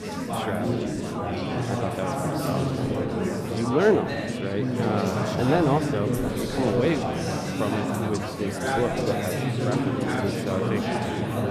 strategies. Mm-hmm. I thought that was pretty powerful. Yeah. Cuz you learn all this, right? Yeah. Uh and then also you come away from it with this book that has references and so mm-hmm. I think